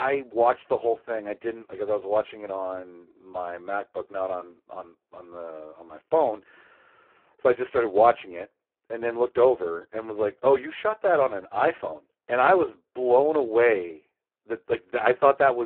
I uh, I watched the whole thing. I didn't because like, I was watching it on my MacBook, not on on on the on my phone, so I just started watching it. And then looked over and was like, "Oh, you shot that on an iPhone!" And I was blown away that, like, that I thought that